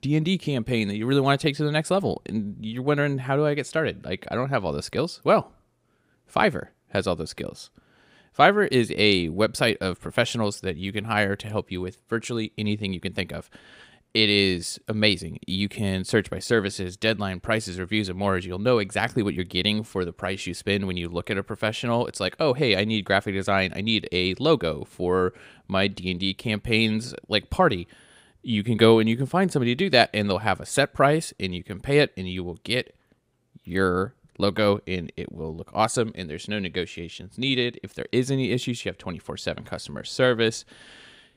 d&d campaign that you really want to take to the next level and you're wondering how do i get started like i don't have all those skills well fiverr has all those skills Fiverr is a website of professionals that you can hire to help you with virtually anything you can think of. It is amazing. You can search by services, deadline, prices, reviews, and more. As you'll know exactly what you're getting for the price you spend when you look at a professional. It's like, oh, hey, I need graphic design. I need a logo for my D and D campaigns, like party. You can go and you can find somebody to do that, and they'll have a set price, and you can pay it, and you will get your. Logo and it will look awesome and there's no negotiations needed. If there is any issues, you have 24-7 customer service.